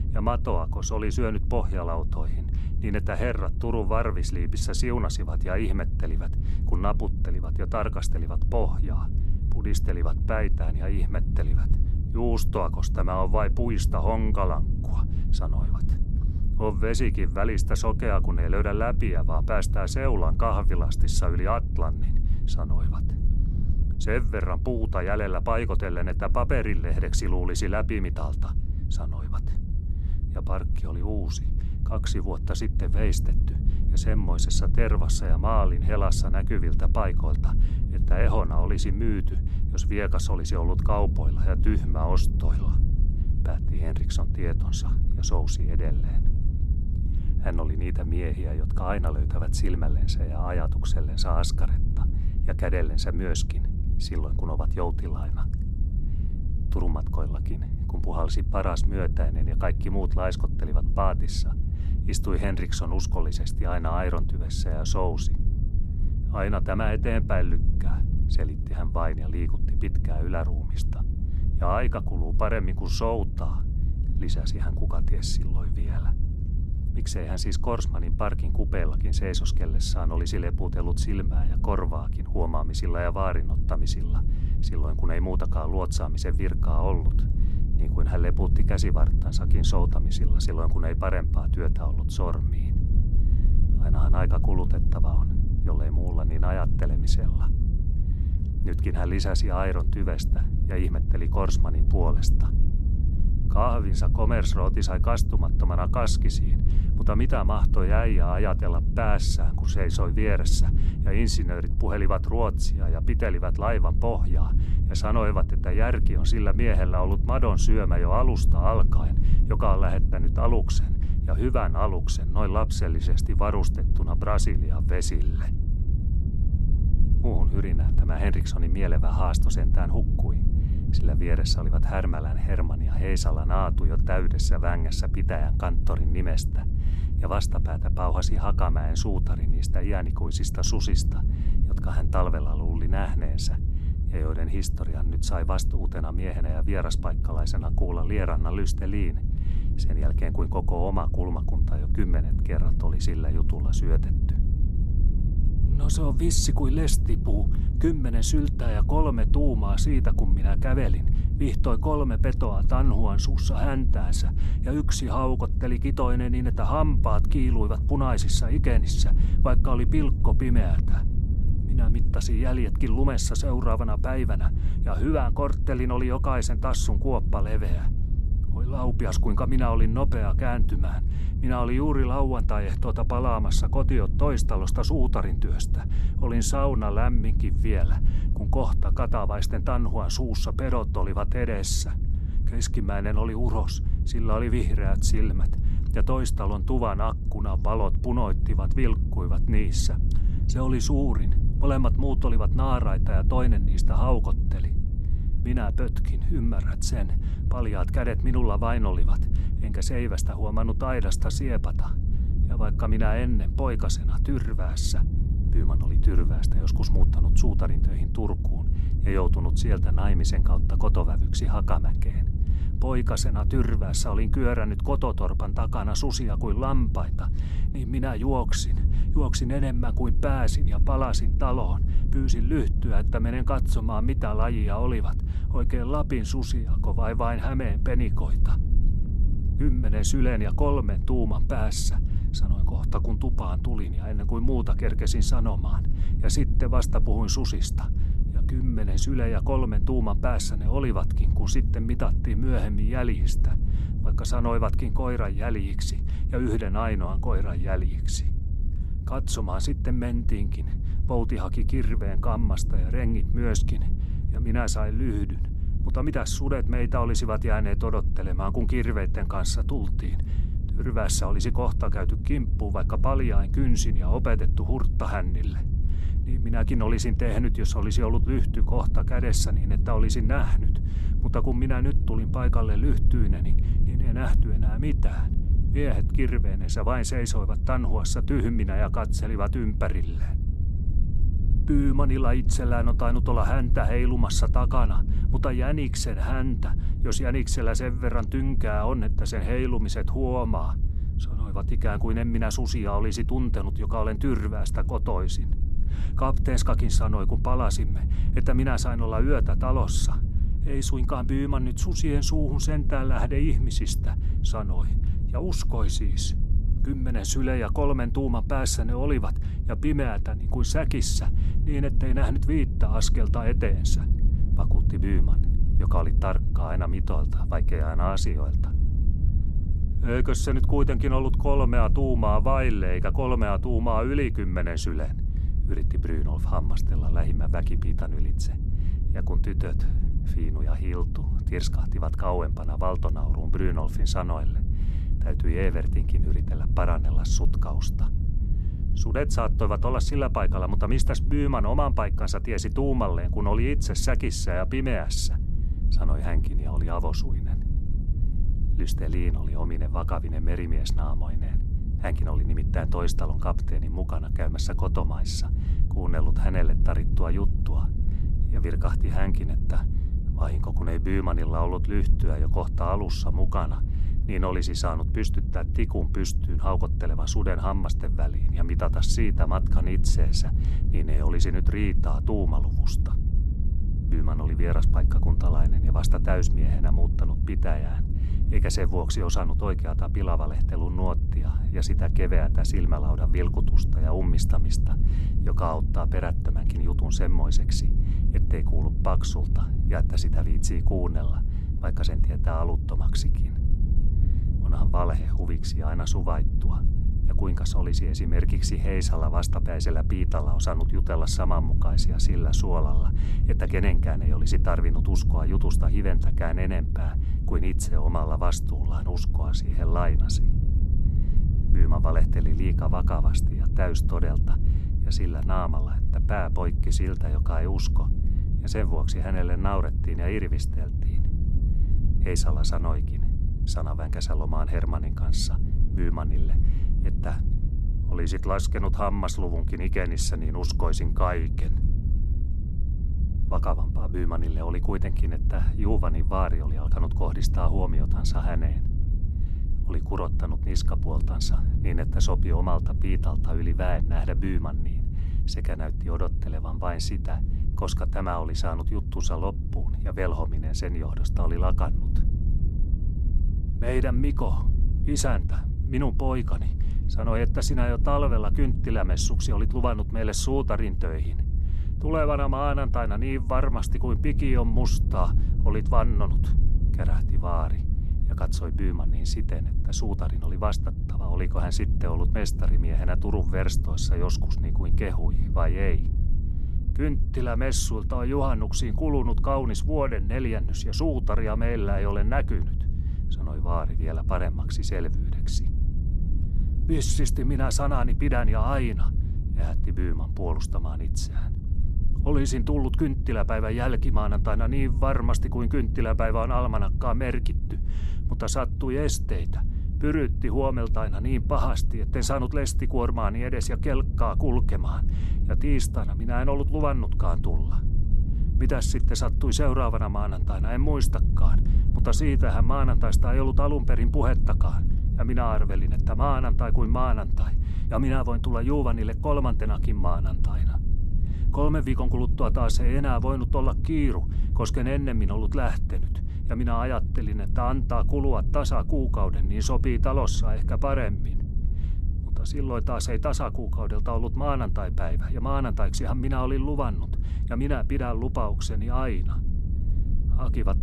ja Matoakos oli syönyt pohjalautoihin, niin että herrat Turun varvisliipissä siunasivat ja ihmettelivät, kun naputtelivat ja tarkastelivat pohjaa, pudistelivat päitään ja ihmettelivät. Juustoakos tämä on vai puista honkalankkua, sanoivat. On vesikin välistä sokea, kun ei löydä läpiä, vaan päästää seulan kahvilastissa yli Atlannin, sanoivat. Sen verran puuta jäljellä paikotellen, että paperillehdeksi luulisi läpimitalta, sanoivat. Ja parkki oli uusi, kaksi vuotta sitten veistetty ja semmoisessa tervassa ja maalin helassa näkyviltä paikoilta, että ehona olisi myyty, jos viekas olisi ollut kaupoilla ja tyhmä ostoilla, päätti Henriksson tietonsa ja sousi edelleen. Hän oli niitä miehiä, jotka aina löytävät silmällensä ja ajatuksellensa askaretta, ja kädellensä myöskin, silloin kun ovat joutilaina. Turumatkoillakin, kun puhalsi paras myötäinen ja kaikki muut laiskottelivat paatissa, istui Henriksson uskollisesti aina airontyvessä ja sousi. Aina tämä eteenpäin lykkää, selitti hän vain ja liikutti pitkää yläruumista. Ja aika kuluu paremmin kuin soutaa, lisäsi hän kukaties silloin vielä. Miksei hän siis Korsmanin parkin kupeellakin seisoskellessaan olisi leputellut silmää ja korvaakin huomaamisilla ja vaarinottamisilla, silloin kun ei muutakaan luotsaamisen virkaa ollut, niin kuin hän leputti käsivarttansakin soutamisilla silloin kun ei parempaa työtä ollut sormiin. Ainahan aika kulutettava on, jollei muulla niin ajattelemisella. Nytkin hän lisäsi Airon tyvestä ja ihmetteli Korsmanin puolesta – Kahvinsa komersrooti sai kastumattomana kaskisiin, mutta mitä mahtoi äijää ajatella päässään, kun seisoi vieressä, ja insinöörit puhelivat Ruotsia ja pitelivät laivan pohjaa, ja sanoivat, että järki on sillä miehellä ollut madon syömä jo alusta alkaen, joka on lähettänyt aluksen, ja hyvän aluksen, noin lapsellisesti varustettuna Brasilian vesille. Muuhun yrinään tämä Henrikssonin mielevä haasto sentään hukkui sillä vieressä olivat Härmälän Herman ja Heisalan Aatu jo täydessä vängässä pitäjän kanttorin nimestä, ja vastapäätä pauhasi Hakamäen suutari niistä iänikuisista susista, jotka hän talvella luuli nähneensä, ja joiden historian nyt sai vastuutena miehenä ja vieraspaikkalaisena kuulla Lieranna Lysteliin, sen jälkeen kuin koko oma kulmakunta jo kymmenet kerrat oli sillä jutulla syötetty. No se on vissi kuin lestipuu, kymmenen syltää ja kolme tuumaa siitä, kun minä kävelin. Vihtoi kolme petoa tanhuan suussa häntäänsä, ja yksi haukotteli kitoinen niin, että hampaat kiiluivat punaisissa ikenissä, vaikka oli pilkko pimeältä. Minä mittasin jäljetkin lumessa seuraavana päivänä, ja hyvän korttelin oli jokaisen tassun kuoppa leveä. Voi laupias, kuinka minä olin nopea kääntymään. Minä oli juuri lauantaehtota palaamassa kotiot toistallosta suutarin työstä. Olin sauna lämminkin vielä, kun kohta katavaisten tanhuan suussa perot olivat edessä. Keskimmäinen oli uros, sillä oli vihreät silmät, ja toistalon tuvan akkunan valot punoittivat, vilkkuivat niissä. Se oli suurin. Molemmat muut olivat naaraita ja toinen niistä haukotteli. Minä pötkin, ymmärrät sen, paljaat kädet minulla vain olivat, enkä seivästä huomannut aidasta siepata, ja vaikka minä ennen poikasena tyrvässä, pyyman oli tyrvästä joskus muuttanut suutarintöihin turkuun ja joutunut sieltä naimisen kautta kotovävyksi hakamäkeen poikasena tyrvässä olin kyörännyt kototorpan takana susia kuin lampaita, niin minä juoksin, juoksin enemmän kuin pääsin ja palasin taloon. Pyysin lyhtyä, että menen katsomaan, mitä lajia olivat, oikein Lapin susiako vai vain Hämeen penikoita. Kymmenen sylen ja kolmen tuuman päässä, sanoin kohta, kun tupaan tulin ja ennen kuin muuta kerkesin sanomaan. Ja sitten vasta puhuin susista ja kymmenen syle ja kolmen tuuman päässä ne olivatkin, kun sitten mitattiin myöhemmin jäljistä, vaikka sanoivatkin koiran jäljiksi ja yhden ainoan koiran jäljiksi. Katsomaan sitten mentiinkin, vouti haki kirveen kammasta ja rengit myöskin, ja minä sain lyhdyn. Mutta mitä sudet meitä olisivat jääneet odottelemaan, kun kirveiden kanssa tultiin? Tyrvässä olisi kohta käyty kimppuun, vaikka paljain kynsin ja opetettu hurtta hännille. Niin minäkin olisin tehnyt, jos olisi ollut lyhty kohta kädessä niin, että olisin nähnyt, mutta kun minä nyt tulin paikalle lyhtyineni, niin ei nähty enää mitään. Miehet kirveenensä vain seisoivat tanhuassa tyhminä ja katselivat ympärilleen. Pyymanilla itsellään on tainnut olla häntä heilumassa takana, mutta jäniksen häntä, jos jäniksellä sen verran tynkää on, että sen heilumiset huomaa, sanoivat ikään kuin en minä susia olisi tuntenut, joka olen tyrvästä kotoisin. Kapteenskakin sanoi, kun palasimme, että minä sain olla yötä talossa. Ei suinkaan byyman nyt susien suuhun sentään lähde ihmisistä, sanoi, ja uskoi siis. Kymmenen syle ja kolmen tuuman päässä ne olivat, ja pimeätä niin kuin säkissä, niin ettei nähnyt viittä askelta eteensä, vakuutti byyman, joka oli tarkkaa aina mitolta, vaikea aina asioilta. Eikö se nyt kuitenkin ollut kolmea tuumaa vaille, eikä kolmea tuumaa yli kymmenen sylen? yritti Brynolf hammastella lähimmän väkipiitan ylitse. Ja kun tytöt, Fiinu ja Hiltu, tirskahtivat kauempana valtonauruun Brynolfin sanoille, täytyi Evertinkin yritellä parannella sutkausta. Sudet saattoivat olla sillä paikalla, mutta mistäs Byyman oman paikkansa tiesi tuumalleen, kun oli itse säkissä ja pimeässä, sanoi hänkin ja oli avosuinen. Lysteliin oli ominen vakavinen merimiesnaamoineen, Hänkin oli nimittäin toistalon kapteenin mukana käymässä kotomaissa, kuunnellut hänelle tarittua juttua, ja virkahti hänkin, että vahinko kun ei byymanilla ollut lyhtyä jo kohta alussa mukana, niin olisi saanut pystyttää tikun pystyyn haukottelevan suden hammasten väliin ja mitata siitä matkan itseensä, niin ei olisi nyt riitaa tuumaluvusta. Byman oli vieraspaikkakuntalainen ja vasta täysmiehenä muuttanut pitäjään, eikä sen vuoksi osannut oikeata pilavalehtelun nuottia ja sitä keveätä silmälaudan vilkutusta ja ummistamista, joka auttaa perättömänkin jutun semmoiseksi, ettei kuulu paksulta ja että sitä viitsii kuunnella, vaikka sen tietää aluttomaksikin. Onhan valhe huviksi aina suvaittua, ja kuinka olisi esimerkiksi Heisalla vastapäisellä piitalla osannut jutella samanmukaisia sillä suolalla, että kenenkään ei olisi tarvinnut uskoa jutusta hiventäkään enempää kuin itse omalla vastuullaan uskoa siihen lainasi. Byyman valehteli liika vakavasti ja täys todelta ja sillä naamalla, että pää poikki siltä, joka ei usko, ja sen vuoksi hänelle naurettiin ja irvisteltiin. Heisalla sanoikin, sanavan lomaan Hermanin kanssa, Byymanille, että olisit laskenut hammasluvunkin ikenissä, niin uskoisin kaiken. Vakavampaa Byymanille oli kuitenkin, että Juuvanin vaari oli alkanut kohdistaa huomiotansa häneen. Oli kurottanut niskapuoltansa niin, että sopi omalta piitalta yli väen nähdä niin, sekä näytti odottelevan vain sitä, koska tämä oli saanut juttunsa loppuun ja velhominen sen johdosta oli lakannut. Meidän Miko! Isäntä, minun poikani, sanoi, että sinä jo talvella kynttilämessuksi olit luvannut meille suutarintöihin. töihin. Tulevana maanantaina niin varmasti kuin piki on mustaa, olit vannonut, kerähti vaari ja katsoi Byyman niin siten, että suutarin oli vastattava. Oliko hän sitten ollut mestarimiehenä Turun verstoissa joskus niin kuin kehui vai ei? messulta on juhannuksiin kulunut kaunis vuoden neljännys ja suutaria meillä ei ole näkynyt sanoi vaari vielä paremmaksi selvyydeksi. Vissisti minä sanani pidän ja aina, ehätti Byyman puolustamaan itseään. Olisin tullut kynttiläpäivän jälkimaanantaina niin varmasti kuin kynttiläpäivä on almanakkaan merkitty, mutta sattui esteitä. Pyrytti huomeltaina niin pahasti, etten saanut lestikuormaani edes ja kelkkaa kulkemaan, ja tiistaina minä en ollut luvannutkaan tulla. Mitäs sitten sattui seuraavana maanantaina, en muistakaan, mutta siitähän maanantaista ei ollut alunperin puhettakaan, ja minä arvelin, että maanantai kuin maanantai, ja minä voin tulla Juuvanille kolmantenakin maanantaina. Kolme viikon kuluttua taas ei enää voinut olla kiiru, koska en ennemmin ollut lähtenyt, ja minä ajattelin, että antaa kulua tasa kuukauden, niin sopii talossa ehkä paremmin. Mutta silloin taas ei tasakuukaudelta ollut maanantaipäivä, ja maanantaiksihan minä olin luvannut, ja minä pidän lupaukseni aina. Hakivat